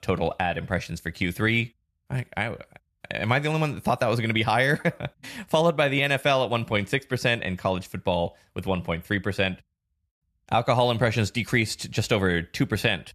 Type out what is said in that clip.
total ad impressions for q3 I, I, am i the only one that thought that was going to be higher followed by the nfl at 1.6% and college football with 1.3% alcohol impressions decreased just over